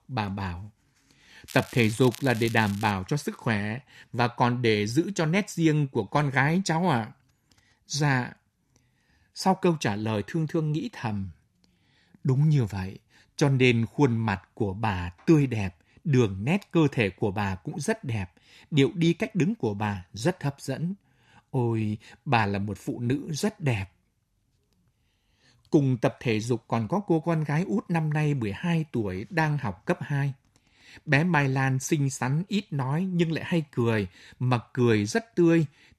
bà bảo tập thể dục là để đảm bảo cho sức khỏe và còn để giữ cho nét riêng của con gái cháu ạ à. dạ sau câu trả lời thương thương nghĩ thầm đúng như vậy cho nên khuôn mặt của bà tươi đẹp, đường nét cơ thể của bà cũng rất đẹp, điệu đi cách đứng của bà rất hấp dẫn. Ôi, bà là một phụ nữ rất đẹp. Cùng tập thể dục còn có cô con gái út năm nay 12 tuổi đang học cấp 2. Bé Mai Lan xinh xắn ít nói nhưng lại hay cười, mà cười rất tươi,